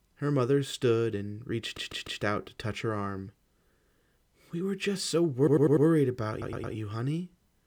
Her mother stood and reached out to touch her arm. We were just so worried about you, honey.